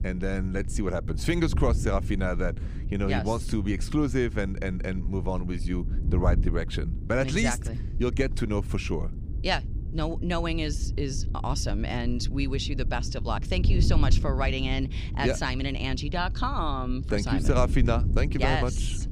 and then let's see what happens fingers crossed Serafina that you know yes. he wants to be exclusive and, and, and move on with you in the right direction but at exactly. least you'll get to know for sure yeah know, knowing is is awesome and we wish you the best of luck thank you so much for writing in at yeah. simonandangie.com for thank simon you, Seraphina. thank you Serafina thank you very much